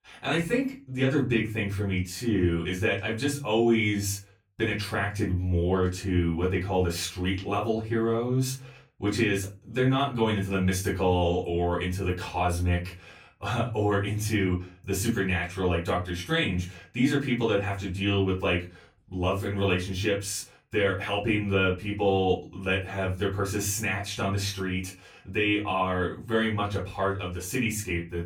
and I think the other big thing for me too is that I've just always been attracted more to what they call the street level heroes, which is they're not going into the mystical or into the cosmic uh, or into the supernatural like Doctor Strange. These are people that have to deal with like. Love and relationships. They're helping the people that have their purses snatched on the street. They are very much a part of the cityscape that